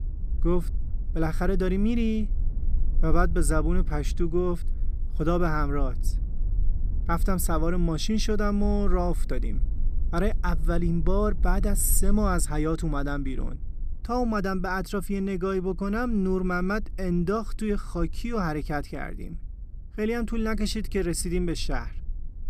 گفت بالاخره داری میری و بعد به زبون پشتو گفت خدا به همراهت رفتم سوار ماشین شدم و راه افتادیم. برای اولین بار بعد از سه ماه از حیات اومدم بیرون. تا اومدم به اطراف یه نگاهی بکنم نور محمد انداخت توی خاکی و حرکت کردیم. خیلی هم طول نکشید که رسیدیم به شهر.